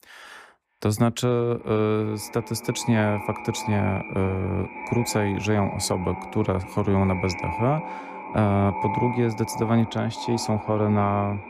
To znaczy statystycznie faktycznie krócej żyją osoby, które chorują na bezdechy. Po drugie zdecydowanie częściej są chore na